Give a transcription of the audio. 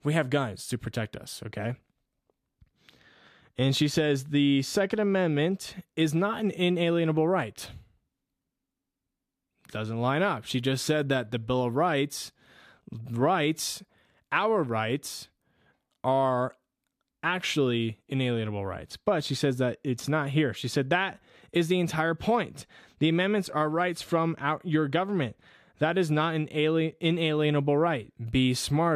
we have guns to protect us, okay? And she says the Second Amendment is not an inalienable right. Doesn't line up. She just said that the Bill of Rights, rights, our rights, are actually inalienable rights. But she says that it's not here. She said that is the entire point. The amendments are rights from our, your government. That is not an alien, inalienable right. Be